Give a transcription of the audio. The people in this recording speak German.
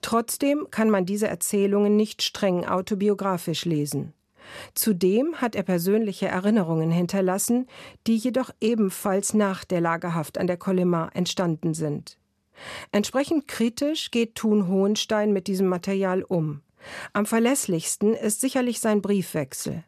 trotzdem kann man diese erzählungen nicht streng autobiografisch lesen Zudem hat er persönliche Erinnerungen hinterlassen, die jedoch ebenfalls nach der Lagerhaft an der Kolyma entstanden sind. Entsprechend kritisch geht Thun Hohenstein mit diesem Material um. Am verlässlichsten ist sicherlich sein Briefwechsel.